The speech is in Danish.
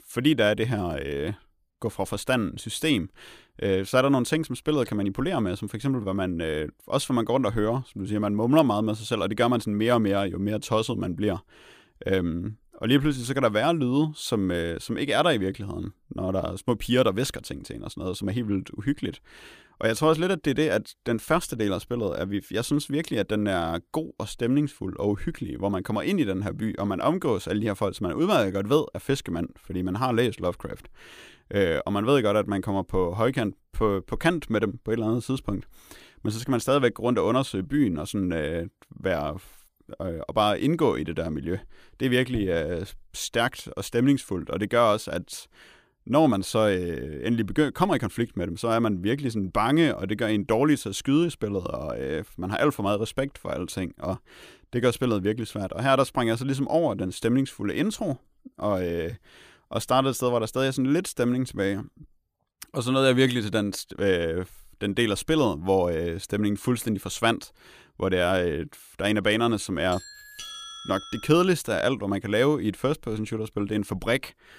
fordi der er det her øh, gå fra forstanden system, øh, så er der nogle ting, som spillet kan manipulere med, som for eksempel, hvad man, øh, også hvor man går rundt og hører, som du siger, man mumler meget med sig selv, og det gør man sådan mere og mere, jo mere tosset man bliver. Øhm og lige pludselig, så kan der være lyde, som, øh, som, ikke er der i virkeligheden, når der er små piger, der væsker ting til en og sådan noget, som er helt vildt uhyggeligt. Og jeg tror også lidt, at det er det, at den første del af spillet, at vi, jeg synes virkelig, at den er god og stemningsfuld og uhyggelig, hvor man kommer ind i den her by, og man omgås alle de her folk, som man udmærket godt ved er fiskemand, fordi man har læst Lovecraft. Øh, og man ved godt, at man kommer på højkant på, på, kant med dem på et eller andet tidspunkt. Men så skal man stadigvæk gå rundt og undersøge byen og sådan øh, være og, og bare indgå i det der miljø. Det er virkelig øh, stærkt og stemningsfuldt, og det gør også, at når man så øh, endelig begynder, kommer i konflikt med dem, så er man virkelig sådan bange, og det gør en dårlig til at skyde i spillet, og øh, man har alt for meget respekt for alting, og det gør spillet virkelig svært. Og her der springer jeg så ligesom over den stemningsfulde intro, og, øh, og starter et sted, hvor der stadig er sådan lidt stemning tilbage. Og så nåede jeg virkelig til den... Øh, den del af spillet, hvor øh, stemningen fuldstændig forsvandt, hvor det er et, der er en af banerne, som er nok det kedeligste af alt, hvad man kan lave i et first person shooter spil det er en fabrik oh,